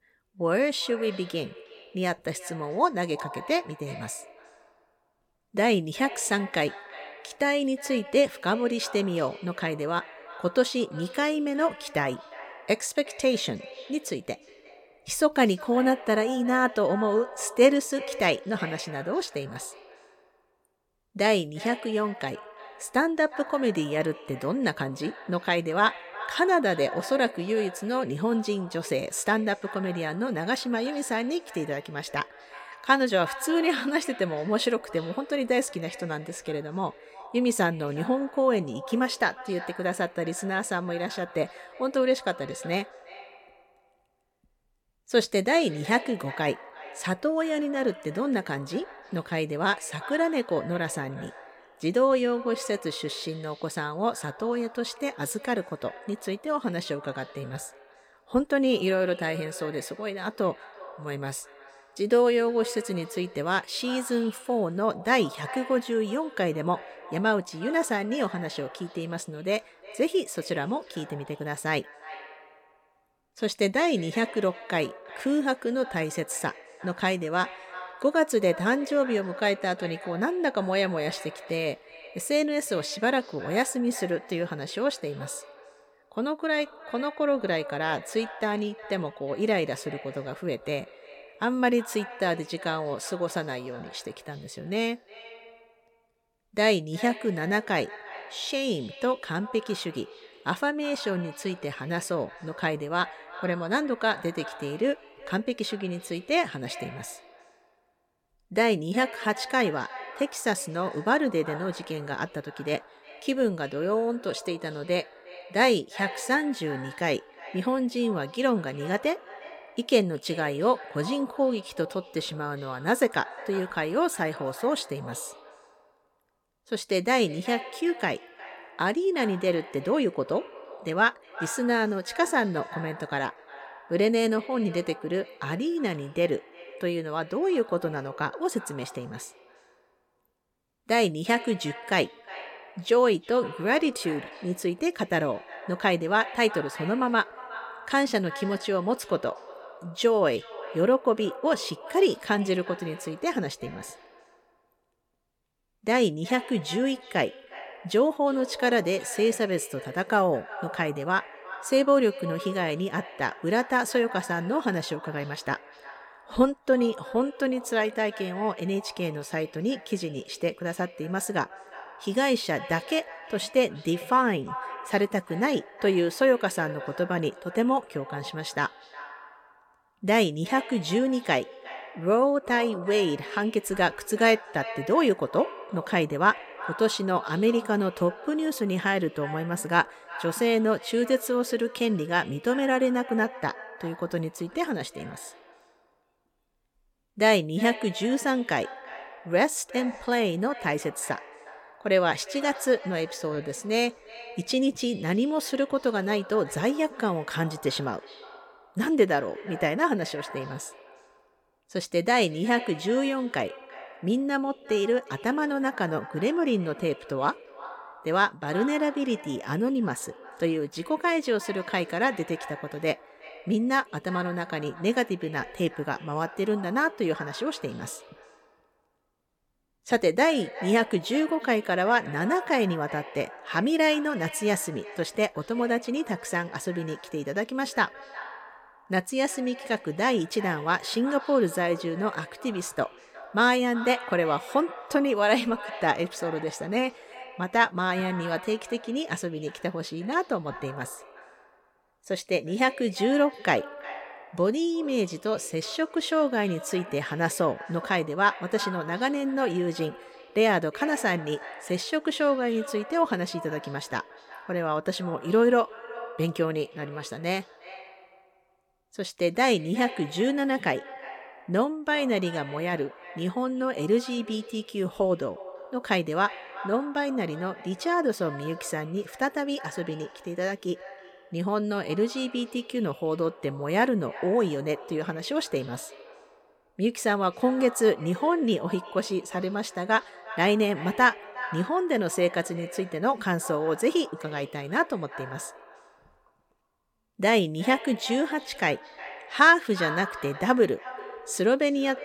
、Where should we begin? にあった質問を投げかけてみています。第203回、期待について深掘りしてみようの回では、今年2回目の期待、expectation について、密かにこうなったらいいなぁと思うステルス期待の話などをしています。第204回、スタンダップコメディやるってどんな感じの回では、カナダでおそらく唯一の日本人女性、スタンダップコメディアンの長島由美さんに来ていただきました。彼女は普通に話してても面白くても本当に大好きな人なんですけれども、ユミさんの日本公演に行きましたって言ってくださったリスナーさんもいらっしゃって本当嬉しかったですね。そして第205回、里親になるってどんな感じの回では桜猫のらさんに児童養護施設出身のお子さんを里親として預かることについてお話を伺っています。本当にいろいろ大変そうですごいなと思います。児童養護施設についてはシーズン4の第154回でも山内ゆなさんにお話を聞いていますのでぜひそちらも聞いてみてください。そして第206回空白の大切さの回では5月で誕生日を迎えた後にこうなんだかモヤモヤしてきて SNS をしばらくお休みするという話をしていますこのくらい、この頃ぐらいからツイッターに行ってもこうイライラすることが増えてあんまりツイッターで時間を過ごさないようにしてきたんですよね。第207回、シェイムと完璧主義、アファメーションについて話そうの回では、これも何度か出てきている完璧主義について話しています。第208回は、テキサスのウバルデでの事件があった時で、気分がドヨーンとしていたので、第132回、日本人は議論が苦手意見の違いを個人攻撃と取ってしまうのはなぜかという回を再放送しています。そして第209回、アリーナに出るってどういうことでは、リスナーのチカさんのコメントから、ブレネーの本に出てくるアリーナに出るというのはどういうことなのかを説明しています。第210回、ジョイとグラティチュールについて語ろうの回では、タイトルそのまま、感謝の気持ちを持つこと、joy, 喜びをしっかり感じることについて話しています。第211回、情報の力で性差別と戦おうの回では、性暴力の被害にあった浦田そよかさんのお話を伺いました。本当に本当に辛い体験を NHK のサイトに記事にしてくださっていますが、被害者だけとして define されたくないというそよかさんの言葉にとても共感しました。第212回、ロータイウェイド判決が覆ったってどういうことの回では、今年のアメリカのトップニュースに入ると思いますが、女性の中絶をする権利が認められなくなったということについて話しています。第213回、REST AND PLAY の大切さ。これは7月のエピソードですね。一日何もすることがないと罪悪感を感じてしまう。なんでだろうみたいな話をしています。そして第214回、みんな持っている頭の中のグレムリンのテープとはでは、バルネラビリティアノニマスという自己解除をする回から出てきたことで、みんな頭の中にネガティブなテープが回ってるんだなという話をしています。さて第215回からは7回にわたって、はみらいの夏休みとしてお友達にたくさん遊びに来ていただきました。夏休み企画第1弾はシンガポール在住のアクティビスト、マーヤンでこれは本当に笑いまくったエピソードでしたね。またマーヤンには定期的に遊びに来てほしいなと思っています。そして216回、ボディーイメージと接触障害について話そうの回では私の長年の友人、レアードカナさんに接触障害についてお話しいただきました。これは私もいろいろ勉強になりましたね。そして第217回、ノンバイナリーが燃やる日本の LGBTQ 報道の回では、ノンバイナリーのリチャードソン・美ユさんに再び遊びに来ていただき、日本の LGBTQ の報道って燃やるの多いよねという話をしています。美ユさんは今月日本にお引越しされましたが、来年また日本での生活についての感想をぜひ伺いたいなと思っています。第218回、ハーフじゃなくてダブル、スロベニア